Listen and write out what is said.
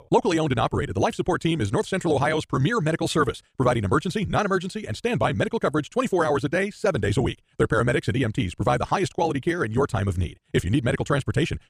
Locally owned and operated, the Life Support Team is North Central Ohio's premier medical service, providing emergency, non emergency, and standby medical coverage 24 hours a day, seven days a week. Their paramedics and EMTs provide the highest quality care in your time of need. If you need medical transportation,